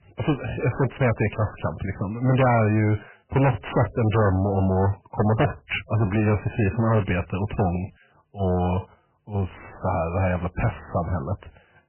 jag ska inte säga att det är klasskamp liksom, men det är ju på något sätt en dröm om att komma bort. Alltså bli, göra sig fri från arbete och tvång och, och så här, det här jävla pestsamhället.